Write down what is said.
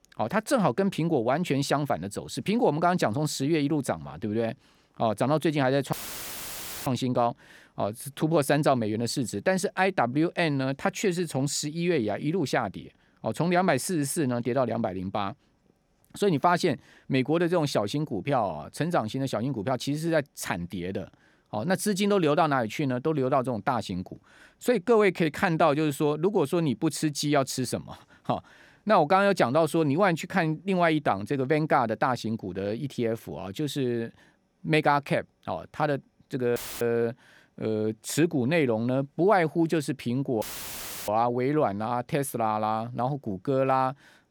哦，它正好跟苹果完全相反的走势。苹果我们刚刚讲，从十月一路涨嘛，对不对？哦，涨到最近还在创新高，哦，突破三兆美元的市值。但是 IWN 呢，它却是从十一月以来一路下跌，哦，从两百四十四呢跌到两百零八，所以你发现美国的这种小型股票啊，成长型的小型股票其实是在惨跌的。哦，那资金都流到哪里去呢？都流到这种大型股，所以各位可以看到，就是说，如果说你不吃鸡，要吃什么？哈、哦，那我刚刚有讲到说，你万去看另外一档这个 Vanguard 的大型股的 ETF 啊、哦，就是 Mega Cap 哦，它的这个呃持股内容呢，不外乎就是苹果啊、微软啊、Tesla 啦，然后谷歌啦。